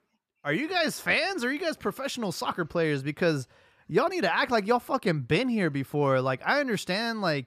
are you guys fans? Or are you guys professional soccer players? Because y'all need to act like y'all fucking been here before. Like, I understand,